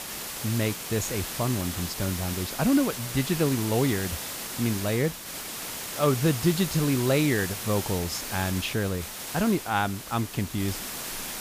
Make this a fun one from Stone Foundation. I don't know what digitally lawyered. You mean layered? Oh, the digitally layered vocals and Shirley. I don't. Need, I'm. I'm confused.